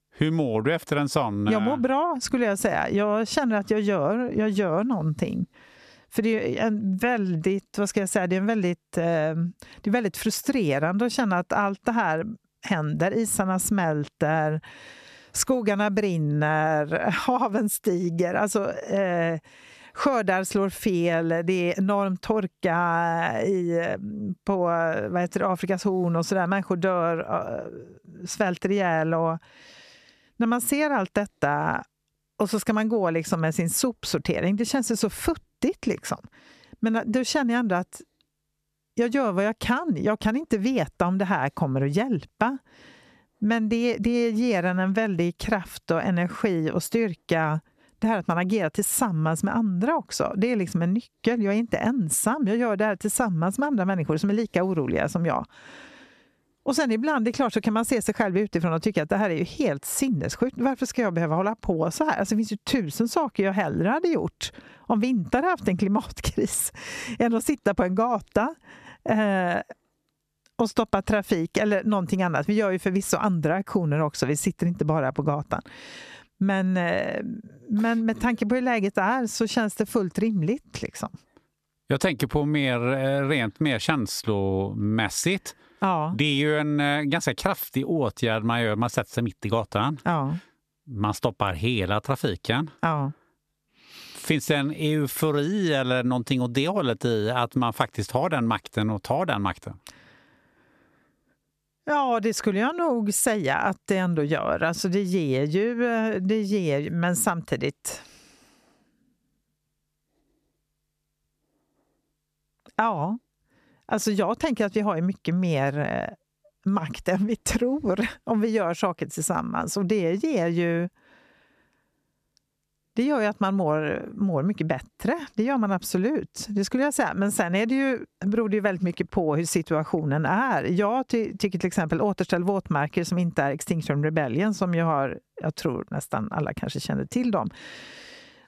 Hur mår du efter en sån... Eh... Jag mår bra, skulle jag säga. Jag känner att jag gör, jag gör någonting. För det är en väldigt... Vad ska jag säga? det är en väldigt... Eh, det är väldigt frustrerande att känna att allt det här händer. Isarna smälter, skogarna brinner, haven stiger. Alltså, eh, skördar slår fel, det är enormt torka i, på vad heter det, Afrikas horn och så där. Människor dör, svälter ihjäl. Och när man ser allt detta, och så ska man gå liksom med sin sopsortering. Det känns ju så futtigt, liksom. men då känner jag ändå att... Jag gör vad jag kan. Jag kan inte veta om det här kommer att hjälpa. Men det, det ger en en väldig kraft och energi och styrka det här att man agerar tillsammans med andra också. Det är liksom en nyckel. Jag är inte ensam. Jag gör det här tillsammans med andra människor som är lika oroliga som jag. Och sen ibland, det är klart, så kan man se sig själv utifrån och tycka att det här är ju helt sinnessjukt. Varför ska jag behöva hålla på så här? Alltså, det finns ju tusen saker jag hellre hade gjort om vi inte hade haft en klimatkris, än att sitta på en gata. Eh, och stoppa trafik eller någonting annat. Vi gör ju förvisso andra aktioner också, vi sitter inte bara på gatan. Men, eh, men med tanke på hur läget är så känns det fullt rimligt. Liksom. Jag tänker på mer, rent mer känslomässigt. Ja. Det är ju en ganska kraftig åtgärd man gör, man sätter sig mitt i gatan. Ja. Man stoppar hela trafiken. Ja. Finns det en eufori eller någonting åt det hållet i att man faktiskt har den makten och tar den makten? Ja, det skulle jag nog säga att det ändå gör. Alltså det ger ju... Det ger, men samtidigt... Ja. Alltså jag tänker att vi har mycket mer makt än vi tror om vi gör saker tillsammans. och det ger ju det gör ju att man mår, mår mycket bättre. Det gör man absolut. Det skulle jag säga. Men sen är det ju, beror det ju väldigt mycket på hur situationen är. Jag ty- tycker till exempel, återställ våtmarker som inte är Extinction Rebellion som jag, har, jag tror nästan alla kanske känner till, dem.